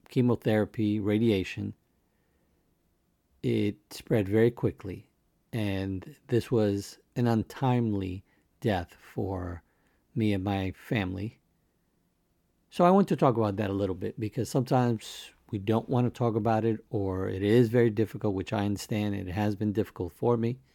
chemotherapy, radiation, it spread very quickly. And this was an untimely death for me and my family. So I want to talk about that a little bit because sometimes we don't want to talk about it, or it is very difficult, which i understand. it has been difficult for me.